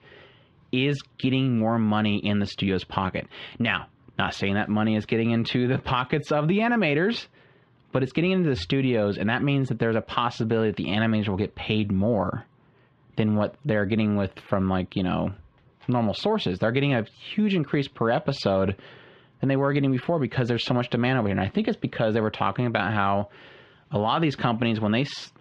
is getting more money in the studio's pocket. Now, not saying that money is getting into the pockets of the animators. But it's getting into the studios, and that means that there's a possibility that the animators will get paid more than what they're getting with from like you know normal sources. They're getting a huge increase per episode than they were getting before because there's so much demand over here. And I think it's because they were talking about how a lot of these companies when they